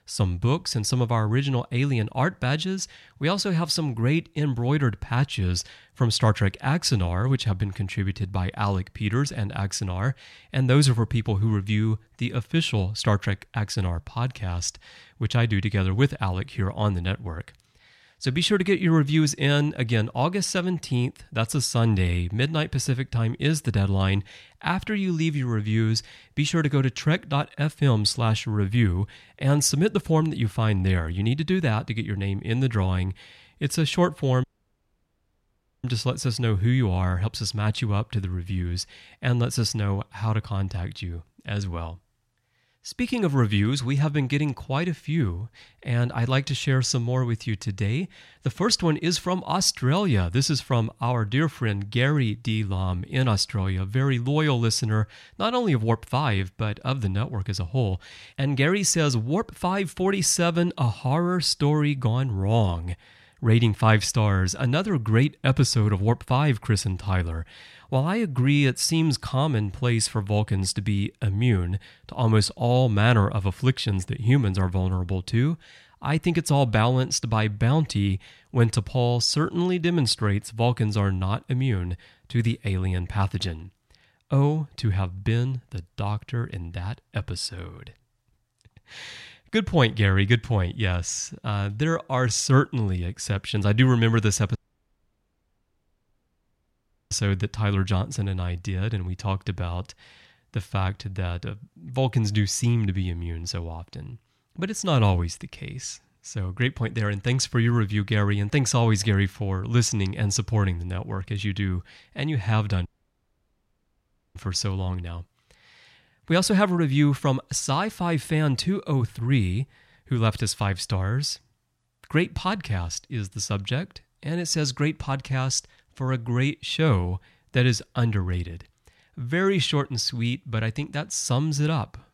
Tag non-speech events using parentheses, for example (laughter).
Some books and some of our original alien art badges. We also have some great embroidered patches from Star Trek Axenar, which have been contributed by Alec Peters and Axenar. And those are for people who review the official Star Trek Axenar podcast, which I do together with Alec here on the network. So, be sure to get your reviews in again August 17th. That's a Sunday. Midnight Pacific time is the deadline. After you leave your reviews, be sure to go to trek.fm/slash review and submit the form that you find there. You need to do that to get your name in the drawing. It's a short form, just lets us know who you are, helps us match you up to the reviews, and lets us know how to contact you as well. Speaking of reviews, we have been getting quite a few, and I'd like to share some more with you today. The first one is from Australia. This is from our dear friend, Gary D. Lom in Australia, a very loyal listener, not only of Warp 5, but of the network as a whole. And Gary says Warp 547, a horror story gone wrong. Rating five stars. Another great episode of Warp Five, Chris and Tyler. While I agree it seems commonplace for Vulcans to be immune to almost all manner of afflictions that humans are vulnerable to, I think it's all balanced by bounty when T'Pol certainly demonstrates Vulcans are not immune to the alien pathogen. Oh, to have been the doctor in that episode! (laughs) Good point, Gary. Good point. Yes, uh, there are certainly exceptions. I do remember this episode that Tyler Johnson and I did, and we talked about the fact that uh, Vulcans do seem to be immune so often, but it's not always the case. So, great point there. And thanks for your review, Gary. And thanks always, Gary, for listening and supporting the network as you do and you have done for so long now. We also have a review from Sci Fi Fan 203, who left us five stars. Great podcast is the subject, and it says, Great podcast for a great show that is underrated. Very short and sweet, but I think that sums it up